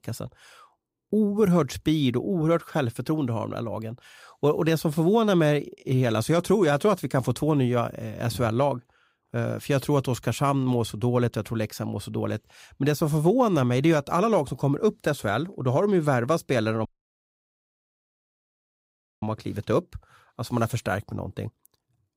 sedan. Oerhört speed och oerhört självförtroende har den här lagen. Och, och det som förvånar mig i hela, så jag tror, jag tror att vi kan få två nya SHL-lag. För jag tror att Oskarshamn mår så dåligt, jag tror Leksand mår så dåligt. Men det som förvånar mig det är att alla lag som kommer upp dessväl, och då har de ju värva spelare när de har klivit upp, alltså man har förstärkt med någonting,